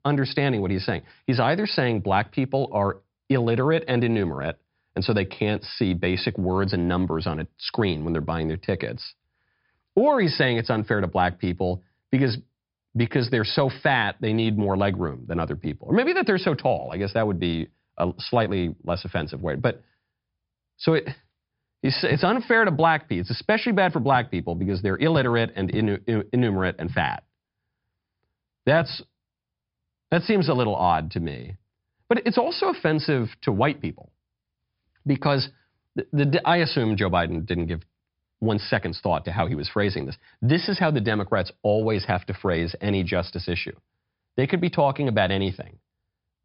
understanding what he's saying. He's either saying black people are illiterate and enumerate, and so they can't see basic words and numbers on a screen when they're buying their tickets. Or he's saying it's unfair to black people because, because they're so fat they need more leg room than other people. Or maybe that they're so tall. I guess that would be a slightly less offensive way. But so it it's unfair to black people. It's especially bad for black people because they're illiterate and innumerate and fat. That's that seems a little odd to me, but it's also offensive to white people, because the, the, I assume Joe Biden didn't give one second's thought to how he was phrasing this. This is how the Democrats always have to phrase any justice issue. They could be talking about anything.